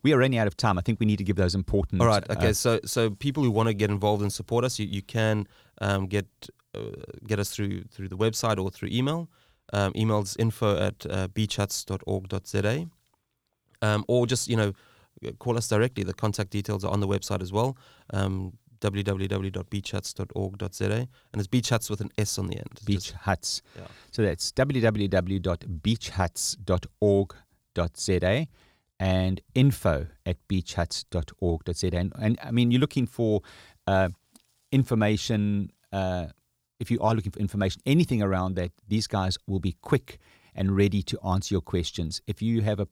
we are running out of time. I think we need to give those important. All right, okay, uh, so, so people who want to get involved and support us, you, you can um, get uh, get us through through the website or through email. Um, emails info at uh, beachhuts.org.za, um, or just you know, call us directly. The contact details are on the website as well. Um, www.beachhuts.org.za, and it's beachhuts with an S on the end. Beachhuts. Yeah. So that's www.beachhuts.org.za, and info at beachhuts.org.za, and, and I mean you're looking for uh, information. Uh, if you are looking for information, anything around that, these guys will be quick and ready to answer your questions. If you have a